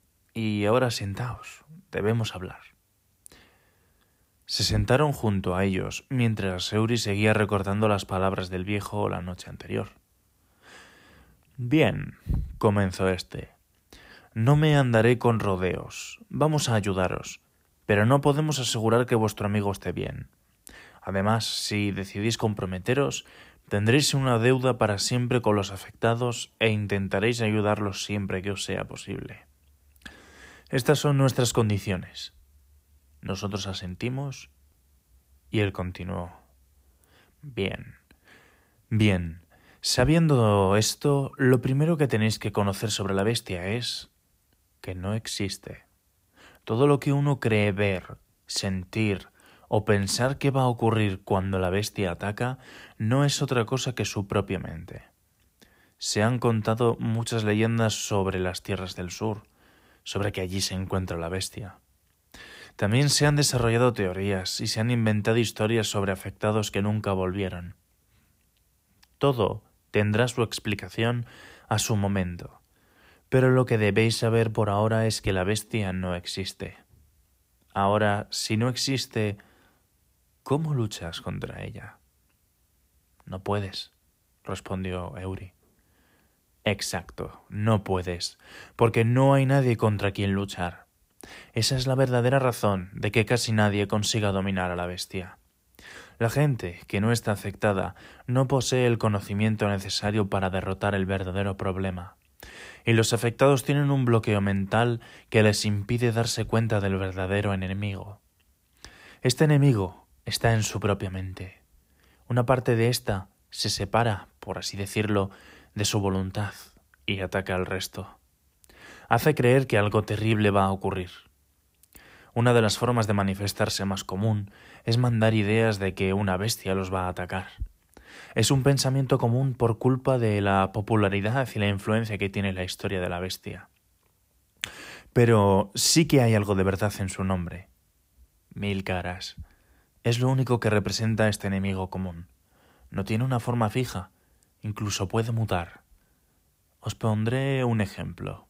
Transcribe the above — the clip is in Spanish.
Y ahora sientaos, debemos hablar. Se sentaron junto a ellos mientras Eury seguía recordando las palabras del viejo la noche anterior. Bien, comenzó este: No me andaré con rodeos, vamos a ayudaros, pero no podemos asegurar que vuestro amigo esté bien. Además, si decidís comprometeros, Tendréis una deuda para siempre con los afectados e intentaréis ayudarlos siempre que os sea posible. Estas son nuestras condiciones. Nosotros asentimos y él continuó. Bien, bien, sabiendo esto, lo primero que tenéis que conocer sobre la bestia es que no existe. Todo lo que uno cree ver, sentir, o pensar qué va a ocurrir cuando la bestia ataca, no es otra cosa que su propia mente. Se han contado muchas leyendas sobre las tierras del sur, sobre que allí se encuentra la bestia. También se han desarrollado teorías y se han inventado historias sobre afectados que nunca volvieron. Todo tendrá su explicación a su momento, pero lo que debéis saber por ahora es que la bestia no existe. Ahora, si no existe, ¿Cómo luchas contra ella? No puedes, respondió Euri. Exacto, no puedes, porque no hay nadie contra quien luchar. Esa es la verdadera razón de que casi nadie consiga dominar a la bestia. La gente que no está afectada no posee el conocimiento necesario para derrotar el verdadero problema, y los afectados tienen un bloqueo mental que les impide darse cuenta del verdadero enemigo. Este enemigo... Está en su propia mente. Una parte de ésta se separa, por así decirlo, de su voluntad y ataca al resto. Hace creer que algo terrible va a ocurrir. Una de las formas de manifestarse más común es mandar ideas de que una bestia los va a atacar. Es un pensamiento común por culpa de la popularidad y la influencia que tiene la historia de la bestia. Pero sí que hay algo de verdad en su nombre. Mil caras. Es lo único que representa este enemigo común. No tiene una forma fija, incluso puede mutar. Os pondré un ejemplo.